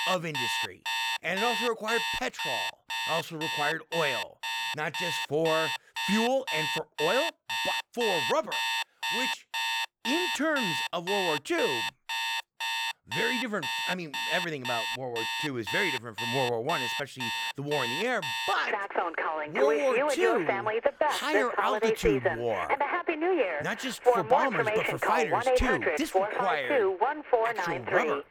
of industry, and it also required petrol. It also required oil, not just for fuel and for oil, but for rubber, which. In terms of World War II, very different. I mean, everything about World War II is very different from World War I, especially the war in the air. But World War II, higher altitude war, not just for bombers, but for fighters too, this required actual rubber.